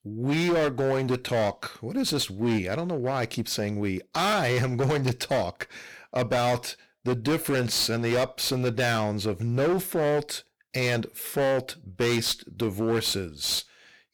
we are going to talk. What is this? We. I don't know why I keep saying we. I am going to talk about the difference and the ups and the downs of no fault and fault based divorces.